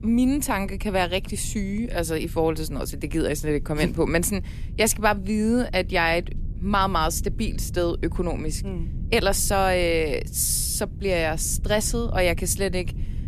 mine tanker kan være rigtig syge, altså i forhold til sådan noget, så det gider jeg slet ikke komme ind på, men sådan, jeg skal bare vide, at jeg er et meget, meget stabilt sted, økonomisk. Mm. Ellers så, øh, så bliver jeg stresset, og jeg kan slet ikke,